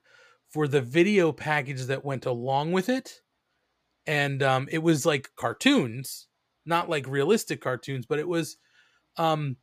for the video package that went along with it. And um, it was like cartoons, not like realistic cartoons, but it was. Um,